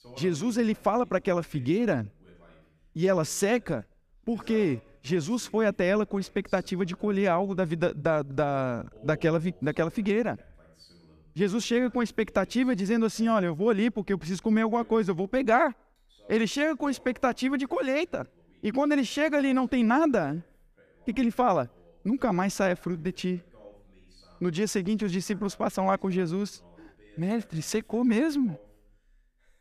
Jesus ele fala para aquela figueira e ela seca porque Jesus foi até ela com expectativa de colher algo da vida, da, da, daquela, daquela figueira. Jesus chega com expectativa dizendo assim: olha, eu vou ali porque eu preciso comer alguma coisa, eu vou pegar. Ele chega com expectativa de colheita. E quando ele chega ali e não tem nada, o que, que ele fala? Nunca mais sai fruto de ti. No dia seguinte, os discípulos passam lá com Jesus: Mestre, secou mesmo?